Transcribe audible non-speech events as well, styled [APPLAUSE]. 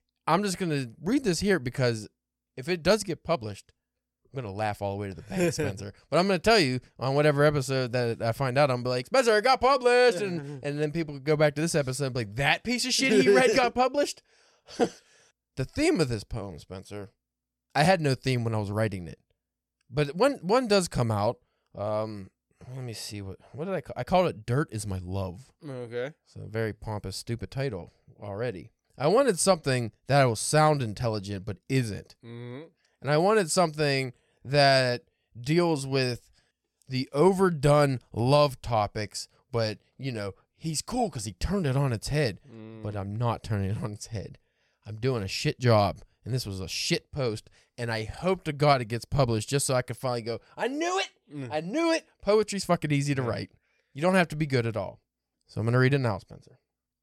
I'm just going to read this here because if it does get published, I'm going to laugh all the way to the back, [LAUGHS] Spencer. But I'm going to tell you on whatever episode that I find out, I'm going to like, Spencer, it got published. And, [LAUGHS] and then people go back to this episode and be like, that piece of shit he read got published. [LAUGHS] [LAUGHS] the theme of this poem, Spencer, I had no theme when I was writing it, but one one does come out. Um, let me see what what did I call, I called it? Dirt is my love. Okay. It's a very pompous, stupid title already. I wanted something that will sound intelligent but isn't, mm-hmm. and I wanted something that deals with the overdone love topics. But you know, he's cool because he turned it on its head. Mm. But I'm not turning it on its head. I'm doing a shit job. And this was a shit post. And I hope to God it gets published just so I can finally go, I knew it. I knew it. Poetry's fucking easy to write. You don't have to be good at all. So I'm gonna read it now, Spencer.